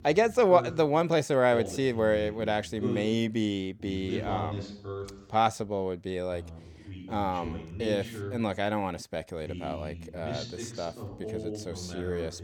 I guess the the one place where I would see where it would actually maybe be um, possible would be like um, if and look, I don't want to speculate about like uh, this stuff because it's so serious,